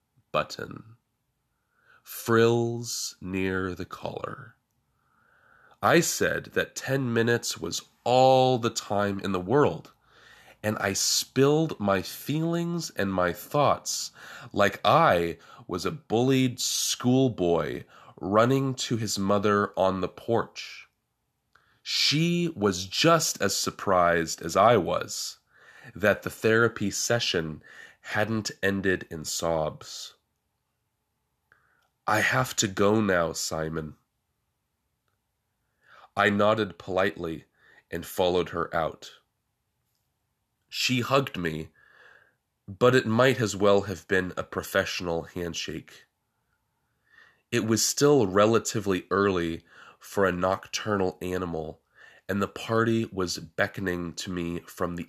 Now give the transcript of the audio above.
button, frills near the collar. I said that 10 minutes was all the time in the world. And I spilled my feelings and my thoughts like I was a bullied schoolboy running to his mother on the porch. She was just as surprised as I was that the therapy session hadn't ended in sobs. I have to go now, Simon. I nodded politely and followed her out. She hugged me, but it might as well have been a professional handshake. It was still relatively early for a nocturnal animal, and the party was beckoning to me from the